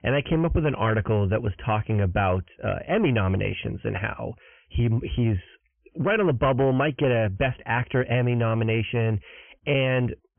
and I came up with an article that was talking about uh Emmy nominations and how he he's right on the bubble. Might get a Best Actor Emmy nomination, and